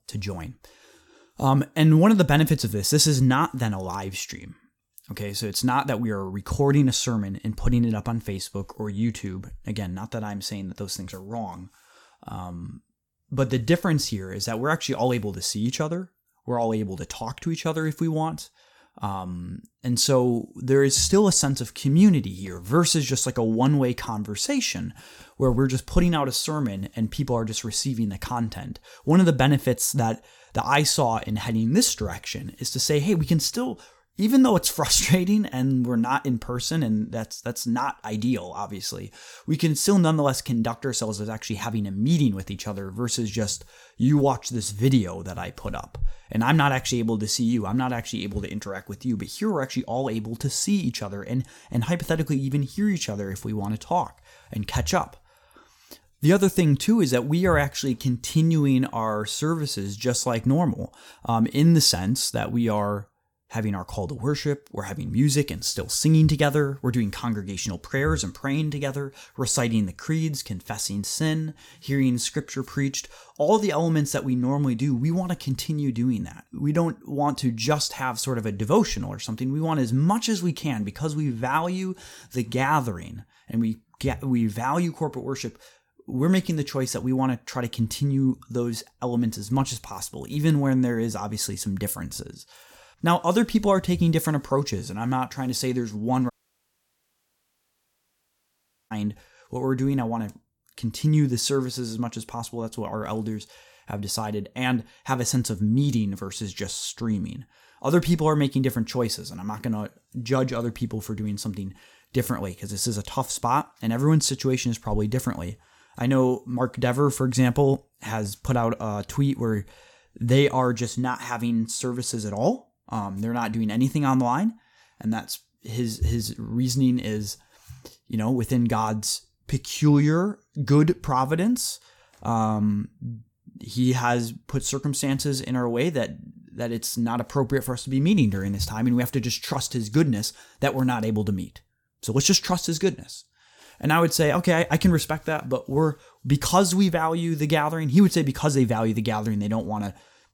to join. Um, and one of the benefits of this, this is not then a live stream. Okay, so it's not that we are recording a sermon and putting it up on Facebook or YouTube. Again, not that I'm saying that those things are wrong, um, but the difference here is that we're actually all able to see each other, we're all able to talk to each other if we want um and so there is still a sense of community here versus just like a one-way conversation where we're just putting out a sermon and people are just receiving the content one of the benefits that that i saw in heading this direction is to say hey we can still even though it's frustrating and we're not in person, and that's that's not ideal, obviously, we can still nonetheless conduct ourselves as actually having a meeting with each other versus just you watch this video that I put up, and I'm not actually able to see you, I'm not actually able to interact with you, but here we're actually all able to see each other and and hypothetically even hear each other if we want to talk and catch up. The other thing too is that we are actually continuing our services just like normal, um, in the sense that we are. Having our call to worship, we're having music and still singing together. We're doing congregational prayers and praying together, reciting the creeds, confessing sin, hearing scripture preached. All the elements that we normally do, we want to continue doing that. We don't want to just have sort of a devotional or something. We want as much as we can because we value the gathering and we get, we value corporate worship. We're making the choice that we want to try to continue those elements as much as possible, even when there is obviously some differences. Now, other people are taking different approaches, and I'm not trying to say there's one right behind what we're doing. I want to continue the services as much as possible. That's what our elders have decided and have a sense of meeting versus just streaming. Other people are making different choices, and I'm not going to judge other people for doing something differently because this is a tough spot, and everyone's situation is probably differently. I know Mark Dever, for example, has put out a tweet where they are just not having services at all. Um, they're not doing anything online and that's his his reasoning is you know within god's peculiar good providence um he has put circumstances in our way that that it's not appropriate for us to be meeting during this time and we have to just trust his goodness that we're not able to meet so let's just trust his goodness and i would say okay i can respect that but we're because we value the gathering he would say because they value the gathering they don't want to